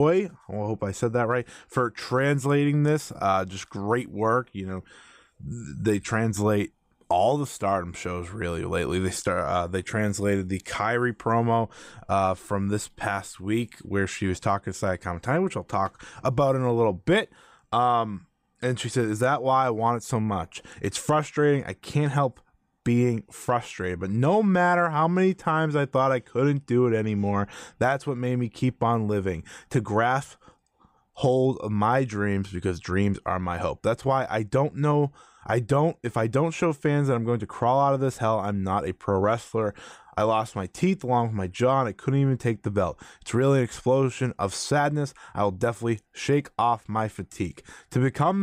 i hope i said that right for translating this uh just great work you know th- they translate all the stardom shows really lately they start uh, they translated the Kyrie promo uh, from this past week where she was talking to time which i'll talk about in a little bit um and she said is that why i want it so much it's frustrating i can't help being frustrated but no matter how many times i thought i couldn't do it anymore that's what made me keep on living to grasp hold of my dreams because dreams are my hope that's why i don't know i don't if i don't show fans that i'm going to crawl out of this hell i'm not a pro wrestler i lost my teeth along with my jaw and i couldn't even take the belt it's really an explosion of sadness i will definitely shake off my fatigue to become